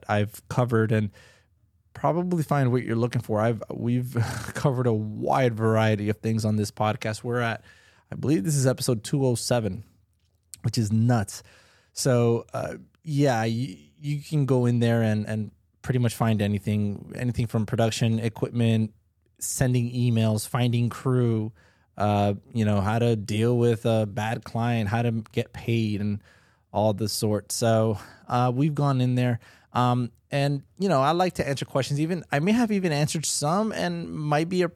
I've covered and probably find what you're looking for. I've we've covered a wide variety of things on this podcast. We're at, I believe, this is episode 207, which is nuts. So uh, yeah. Y- you can go in there and and pretty much find anything, anything from production equipment, sending emails, finding crew, uh, you know how to deal with a bad client, how to get paid, and all the sort. So uh, we've gone in there, um, and you know I like to answer questions. Even I may have even answered some, and might be